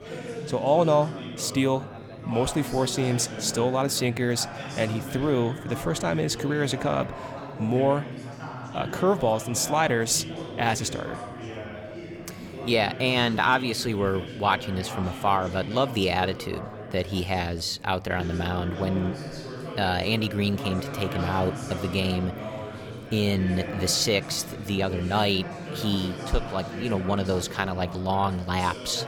so all in all steel mostly four seams still a lot of sinkers and he threw for the first time in his career as a cub more uh, Curveballs and sliders as a starter. Yeah. And obviously, we're watching this from afar, but love the attitude that he has out there on the mound. When uh, Andy Green came to take him out of the game in the sixth the other night, he took like, you know, one of those kind of like long laps